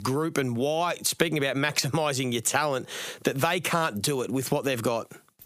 group and why, speaking about maximising your talent, that they can't do it with what they've got?